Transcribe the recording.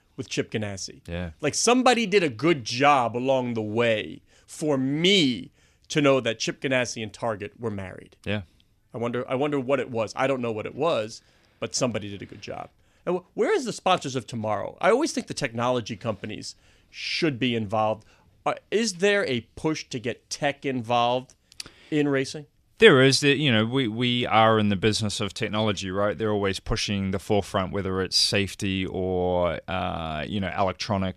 with chip ganassi yeah. like somebody did a good job along the way for me to know that Chip Ganassi and Target were married. Yeah, I wonder. I wonder what it was. I don't know what it was, but somebody did a good job. And where is the sponsors of tomorrow? I always think the technology companies should be involved. Is there a push to get tech involved in racing? There is that you know we, we are in the business of technology right. They're always pushing the forefront whether it's safety or uh, you know